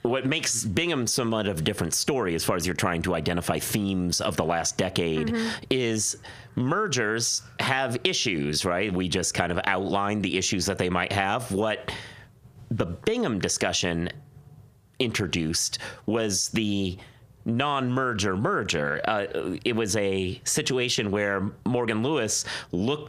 What makes Bingham somewhat of a different story, as far as you're trying to identify themes of the last decade, mm-hmm. is mergers have issues, right? We just kind of outlined the issues that they might have. What the Bingham discussion introduced was the non merger merger. Uh, it was a situation where Morgan Lewis